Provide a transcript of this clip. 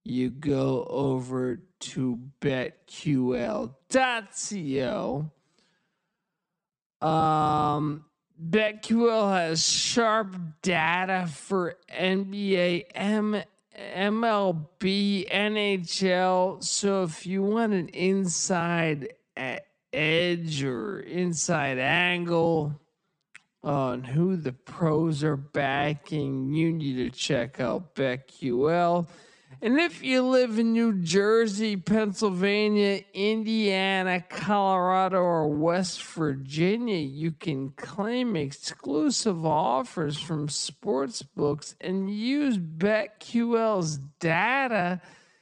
You go over to BetQL.co. Um, BetQL has sharp data for NBA, M- MLB, NHL. So, if you want an inside edge or inside angle on who the pros are backing, you need to check out BetQL. And if you live in New Jersey, Pennsylvania, Indiana, Colorado, or West Virginia, you can claim exclusive offers from sportsbooks and use BetQL's data